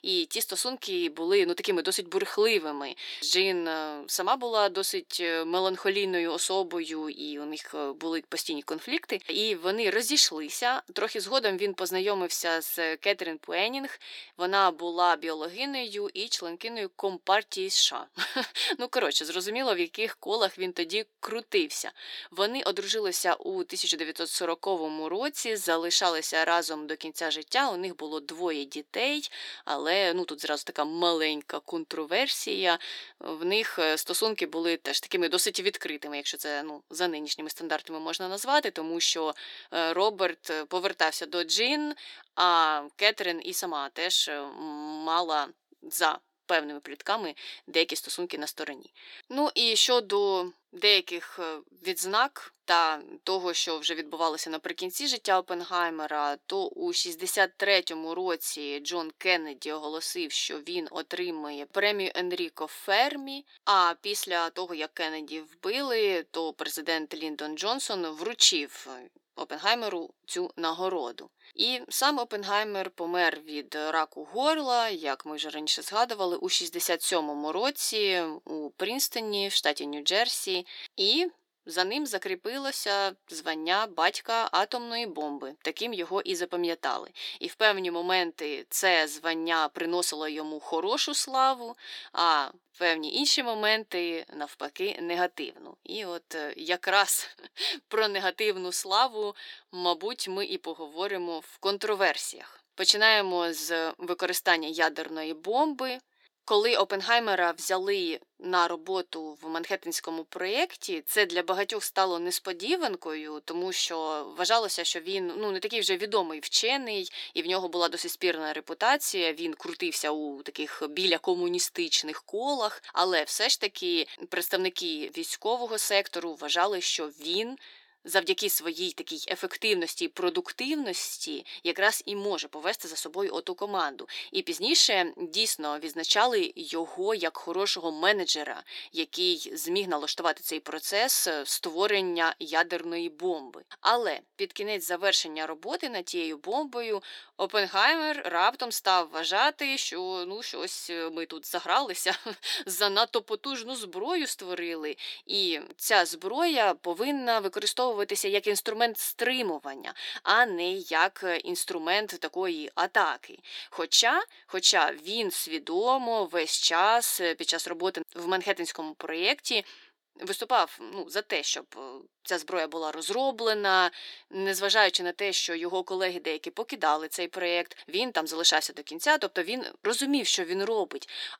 і ті стосунки були ну, такими досить бурхливими. Джин сама була досить меланхолійною особою і у них були постійні конфлікти. І вони розійшлися. Трохи згодом він познайомився з Кетерін Пуенінг. Вона була біологиною і членкиною Компартії США. Ну коротше, зрозуміло, в яких колах він тоді крутився. Вони одружилися у 1940 Році, залишалися разом до кінця життя, у них було двоє дітей, але ну, тут зразу така маленька контроверсія. В них стосунки були теж такими досить відкритими, якщо це ну, за нинішніми стандартами можна назвати, тому що Роберт повертався до джин, а Кетрин і сама теж мала за. Певними плітками деякі стосунки на стороні. Ну і щодо деяких відзнак та того, що вже відбувалося наприкінці життя Опенгаймера, то у 63-му році Джон Кеннеді оголосив, що він отримає премію Енріко фермі. А після того, як Кеннеді вбили, то президент Ліндон Джонсон вручив Опенгаймеру цю нагороду. І сам Опенгаймер помер від раку горла, як ми вже раніше згадували, у 67-му році у Принстоні в штаті Нью-Джерсі і. За ним закріпилося звання батька атомної бомби, таким його і запам'ятали. І в певні моменти це звання приносило йому хорошу славу, а в певні інші моменти навпаки негативну. І от якраз про негативну славу мабуть ми і поговоримо в контроверсіях. Починаємо з використання ядерної бомби. Коли Опенгаймера взяли на роботу в Манхеттенському проєкті, це для багатьох стало несподіванкою, тому що вважалося, що він ну не такий вже відомий вчений, і в нього була досить спірна репутація. Він крутився у таких біля комуністичних колах, але все ж таки представники військового сектору вважали, що він. Завдяки своїй такій ефективності і продуктивності, якраз і може повести за собою оту команду. І пізніше дійсно відзначали його як хорошого менеджера, який зміг налаштувати цей процес створення ядерної бомби. Але під кінець завершення роботи над тією бомбою Опенгаймер раптом став вважати, що ну щось ми тут загралися, занадто потужну зброю створили. І ця зброя повинна використовувати. Як інструмент стримування, а не як інструмент такої атаки. Хоча, хоча він свідомо весь час, під час роботи в Манхетенському проєкті, виступав ну, за те, щоб ця зброя була розроблена, незважаючи на те, що його колеги деякі покидали цей проєкт, він там залишався до кінця. Тобто він розумів, що він робить.